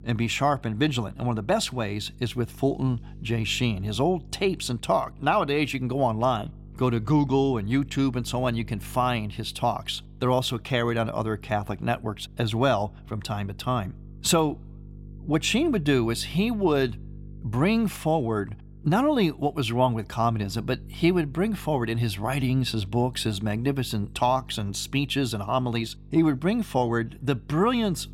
and be sharp and vigilant and one of the best ways is with Fulton J. Sheen his old tapes and talk nowadays you can go online, go to Google and YouTube and so on you can find his talks they're also carried on other Catholic networks as well from time to time so what Sheen would do is he would Bring forward not only what was wrong with communism, but he would bring forward in his writings, his books, his magnificent talks and speeches and homilies, he would bring forward the brilliance